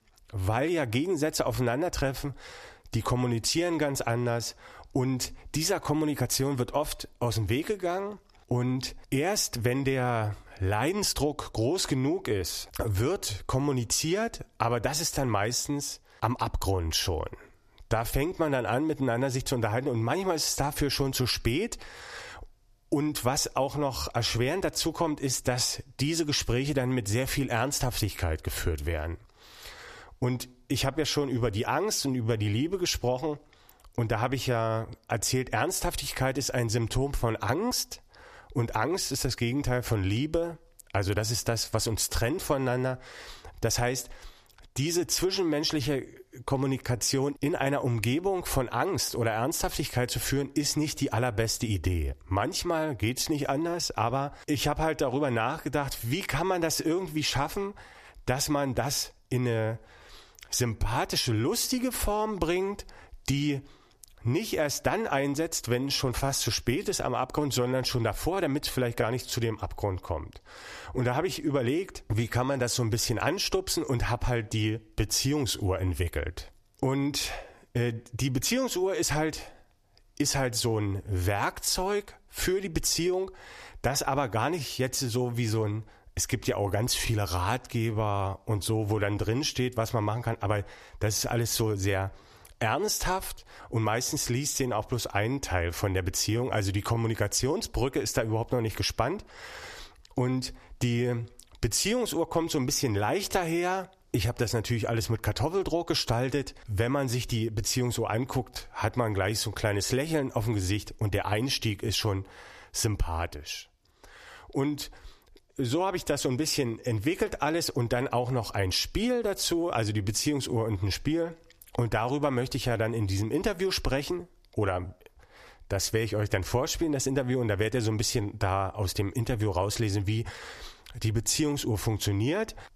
weil ja Gegensätze aufeinandertreffen, die kommunizieren ganz anders und dieser kommunikation wird oft aus dem weg gegangen und erst wenn der leidensdruck groß genug ist wird kommuniziert aber das ist dann meistens am abgrund schon da fängt man dann an miteinander sich zu unterhalten und manchmal ist es dafür schon zu spät und was auch noch erschwerend dazu kommt ist dass diese gespräche dann mit sehr viel ernsthaftigkeit geführt werden und ich habe ja schon über die Angst und über die Liebe gesprochen und da habe ich ja erzählt, Ernsthaftigkeit ist ein Symptom von Angst und Angst ist das Gegenteil von Liebe. Also das ist das, was uns trennt voneinander. Das heißt, diese zwischenmenschliche Kommunikation in einer Umgebung von Angst oder Ernsthaftigkeit zu führen, ist nicht die allerbeste Idee. Manchmal geht es nicht anders, aber ich habe halt darüber nachgedacht, wie kann man das irgendwie schaffen, dass man das in eine sympathische, lustige Form bringt, die nicht erst dann einsetzt, wenn schon fast zu spät ist am Abgrund, sondern schon davor, damit es vielleicht gar nicht zu dem Abgrund kommt. Und da habe ich überlegt, wie kann man das so ein bisschen anstupsen und habe halt die Beziehungsuhr entwickelt. Und äh, die Beziehungsuhr ist halt, ist halt so ein Werkzeug für die Beziehung, das aber gar nicht jetzt so wie so ein es gibt ja auch ganz viele Ratgeber und so, wo dann drin steht, was man machen kann. Aber das ist alles so sehr ernsthaft und meistens liest den auch bloß einen Teil von der Beziehung. Also die Kommunikationsbrücke ist da überhaupt noch nicht gespannt und die Beziehungsuhr kommt so ein bisschen leichter her. Ich habe das natürlich alles mit Kartoffeldruck gestaltet. Wenn man sich die Beziehungsuhr so anguckt, hat man gleich so ein kleines Lächeln auf dem Gesicht und der Einstieg ist schon sympathisch und so habe ich das so ein bisschen entwickelt alles und dann auch noch ein Spiel dazu, also die Beziehungsuhr und ein Spiel. Und darüber möchte ich ja dann in diesem Interview sprechen. Oder das werde ich euch dann vorspielen, das Interview, und da werdet ihr so ein bisschen da aus dem Interview rauslesen, wie die Beziehungsuhr funktioniert.